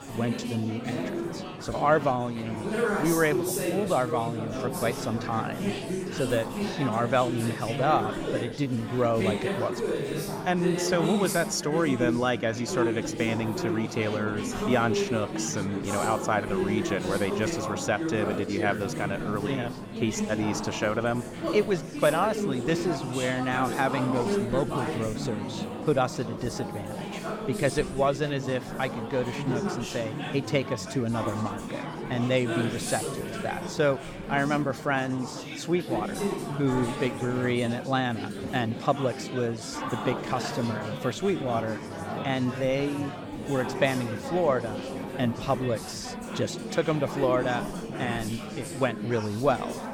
went to the new entrants so our volume mm-hmm. we were able to hold our volume for quite some time so that you know our volume held up but it didn't grow like it was before and so what was that story then like as you started expanding to retailers beyond schnucks and you know outside of the region were they just as receptive and did you have those kind of early yeah. case studies to show to them it was quite honestly this is where now having those local grocers put us at a disadvantage because it wasn't as if i could go to schnucks and say hey take us to another market and they'd be receptive to that so i remember friends sweetwater who big brewery in atlanta and Publix was the big customer for Sweetwater, and they were expanding to Florida. And Publix just took them to Florida, and it went really well.